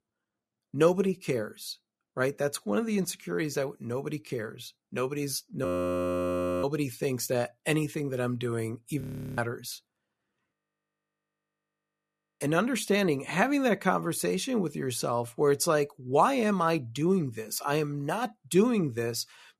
nobody cares right that's one of the insecurities that nobody cares nobody's nobody's nobody thinks that anything that i'm doing even matters and understanding, having that conversation with yourself where it's like, why am I doing this? I am not doing this